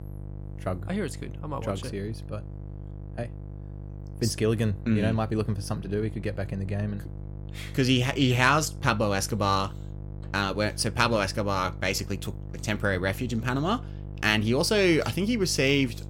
drug. I hear it's good. I might drug watch Drug series, it. but. Vince Gilligan, you know, mm. might be looking for something to do. He could get back in the game. and Because he he housed Pablo Escobar. Uh where, So Pablo Escobar basically took a temporary refuge in Panama. And he also, I think he received,